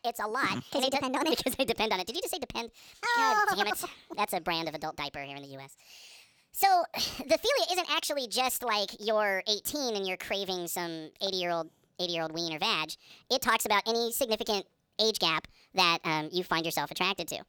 It's a lot. Because you depend de- on it. Because they depend on it. Did you just say depend? Oh, God damn it! That's a brand of adult diaper here in the U.S. So, the philia isn't actually just like you're 18 and you're craving some 80 year old. 80-year-old ween or vag, it talks about any significant age gap that um, you find yourself attracted to,